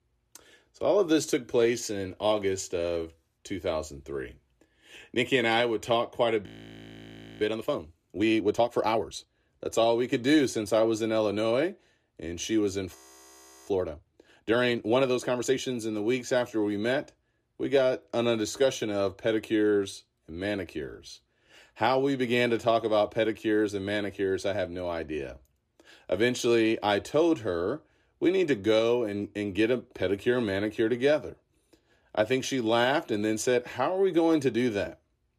So, all of this took place in August of 2003. Nikki and I would talk quite a bit on the phone. We would talk for hours. That's all we could do since I was in Illinois and she was in Florida. During one of those conversations in the weeks after we met, we got on a discussion of pedicures and manicures how we began to talk about pedicures and manicures i have no idea eventually i told her we need to go and, and get a pedicure and manicure together i think she laughed and then said how are we going to do that